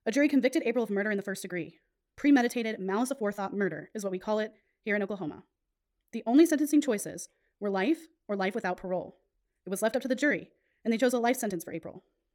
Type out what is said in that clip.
a jury convicted April of murder in the first degree. Premeditated malice aforethought murder is what we call it here in Oklahoma. The only sentencing choices were life or life without parole. It was left up to the jury, and they chose a life sentence for April.